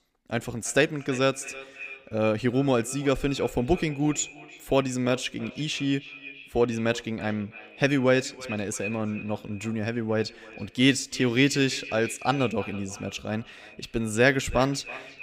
Einfach ein Statement gesetzt. Uh, Hiromu als Sieger finde ich auch vom Booking gut. Vor diesem Match gegen Ishi. Vor diesem Match gegen einem. Heavyweight, ich meine, er ist ja immer noch ein Junior Heavyweight und geht theoretisch als Underdog in dieses Match rein. Ich bin sehr gespannt.